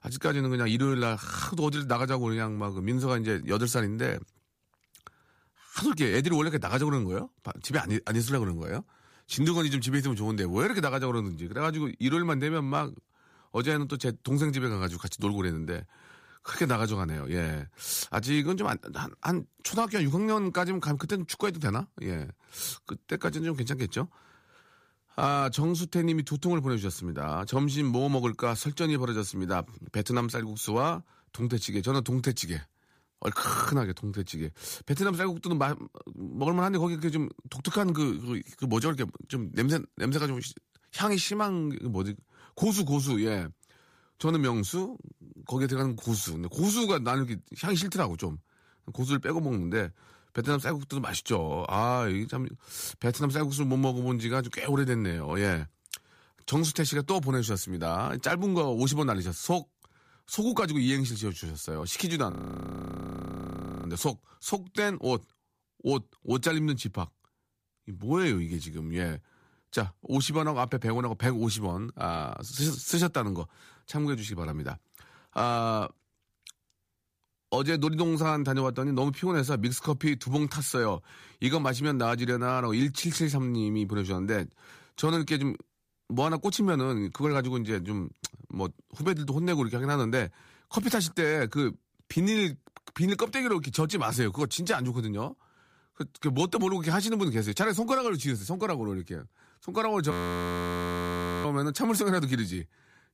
아직까지는 그냥 일요일날 하어딜 나가자고 그냥 막그 민서가 이제 여 살인데. 솔직히 애들이 원래 이렇게 나가자고 그러는 거예요? 집에 안 있으려고 그러는 거예요? 진두건이 좀 집에 있으면 좋은데 왜 이렇게 나가자고 그러는지 그래가지고 일요일만 되면 막 어제는 또제 동생 집에 가가지고 같이 놀고 그랬는데 크게 나가져 가네요. 예. 아직은 좀 한, 한 초등학교 6학년까지만 가면 그때는 축구해도 되나? 예. 그때까지는 좀 괜찮겠죠? 아, 정수태님이 두통을 보내주셨습니다. 점심 뭐 먹을까 설전이 벌어졌습니다. 베트남 쌀국수와 동태찌개 저는 동태찌개 얼큰하게, 동태찌개. 베트남 쌀국수는맛 먹을만 한데 거기, 그, 좀, 독특한 그, 그, 뭐죠, 이렇게, 좀, 냄새, 냄새가 좀, 시, 향이 심한, 뭐지, 고수, 고수, 예. 저는 명수, 거기에 들어가는 고수. 고수가 나는 향이 싫더라고, 좀. 고수를 빼고 먹는데, 베트남 쌀국수도 맛있죠. 아, 이 참, 베트남 쌀국수못 먹어본 지가 좀꽤 오래됐네요, 예. 정수태 씨가 또 보내주셨습니다. 짧은 거, 50원 날리셨어. 속. 속옷 가지고 이행실 지어주셨어요. 시키지도 않는데 속, 속된 옷, 옷, 옷잘 입는 집합. 뭐예요, 이게 지금, 예. 자, 50원하고 앞에 100원하고 150원, 아, 쓰셨, 쓰셨다는 거 참고해 주시기 바랍니다. 아, 어제 놀이동산 다녀왔더니 너무 피곤해서 믹스커피 두봉 탔어요. 이거 마시면 나아지려나? 라고 1773님이 보내주셨는데, 저는 이렇게 좀뭐 하나 꽂히면은 그걸 가지고 이제 좀뭐 후배들도 혼내고 이렇게 하긴 하는데 커피 타실 때그 비닐 비닐 껍데기로 이렇게 젓지 마세요 그거 진짜 안 좋거든요 그뭐도 그 모르고 이렇게 하시는 분 계세요 차라리 손가락으로 지으세요 손가락으로 이렇게 손가락으로 저으면은 찬물 성이라도 기르지